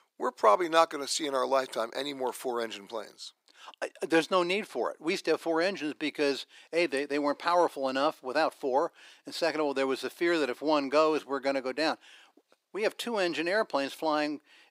We're probably not going to see in our lifetime any more four engine planes. I, there's no need for it. We used to have four engines because, A, they, they weren't powerful enough without four. And second of all, there was a the fear that if one goes, we're going to go down. We have two engine airplanes flying a,